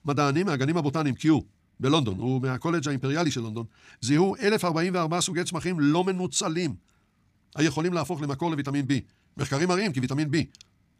מדענים מהגנים הבוטניים, Q בלונדון, הוא מהקולג' האימפריאלי של לונדון, זיהו 1,044 סוגי צמחים לא מנוצלים, היכולים להפוך למקור לויטמין B. מחקרים מראים כי ויטמין B